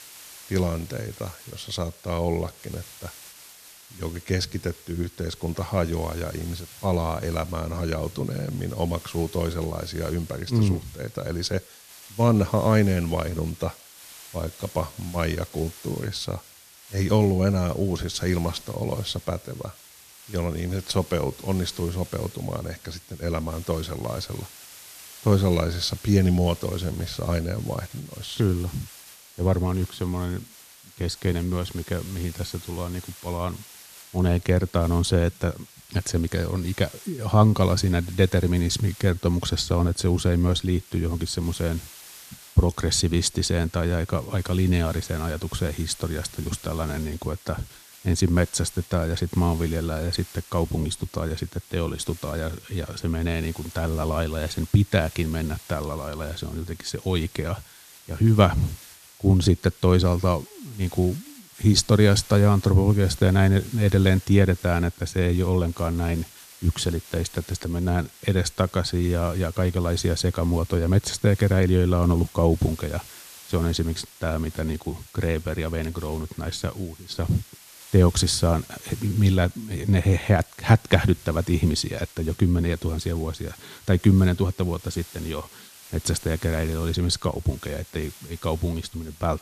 tilanteita, jossa saattaa ollakin, että jokin keskitetty yhteiskunta hajoaa ja ihmiset palaa elämään hajautuneemmin, omaksuu toisenlaisia ympäristösuhteita. Mm. Eli se vanha aineenvaihdunta vaikkapa maijakulttuurissa ei ollut enää uusissa ilmastooloissa pätevä, jolloin ihmiset sopeut, onnistui sopeutumaan ehkä sitten elämään toisenlaisella toisenlaisissa pienimuotoisemmissa aineenvaihdunnoissa. Kyllä. Ja varmaan yksi semmoinen keskeinen myös, mikä, mihin tässä tullaan niin kuin palaan moneen kertaan, on se, että, että se mikä on ikä hankala siinä determinismikertomuksessa on, että se usein myös liittyy johonkin semmoiseen progressivistiseen tai aika, aika lineaariseen ajatukseen historiasta, just tällainen, niin kuin, että ensin metsästetään ja sitten maanviljellään ja sitten kaupungistutaan ja sitten teollistutaan ja, ja se menee niin kuin tällä lailla ja sen pitääkin mennä tällä lailla ja se on jotenkin se oikea ja hyvä kun sitten toisaalta niin kuin historiasta ja antropologiasta ja näin edelleen tiedetään, että se ei ole ollenkaan näin yksilitteistä, että sitä mennään edes takaisin ja, ja, kaikenlaisia sekamuotoja metsästä ja keräilijöillä on ollut kaupunkeja. Se on esimerkiksi tämä, mitä niin kuin ja Wengrow nyt näissä uusissa teoksissaan, millä ne he hätkähdyttävät ihmisiä, että jo kymmeniä tuhansia vuosia tai kymmenen tuhatta vuotta sitten jo metsästä ja keräilijöitä oli esimerkiksi kaupunkeja, että ei, ei kaupungistuminen